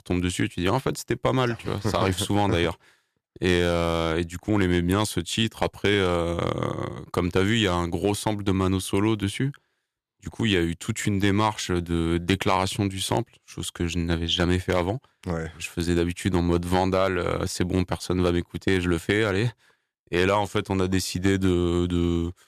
dessus. Et tu dis en fait, c'était pas mal. Tu vois. Ça arrive souvent, d'ailleurs. Et, euh, et du coup, on l'aimait bien ce titre. Après, euh, comme tu as vu, il y a un gros sample de Mano Solo dessus. Du coup, il y a eu toute une démarche de déclaration du sample, chose que je n'avais jamais fait avant. Ouais. Je faisais d'habitude en mode vandale. Euh, c'est bon, personne va m'écouter, je le fais, allez. Et là, en fait, on a décidé de... de...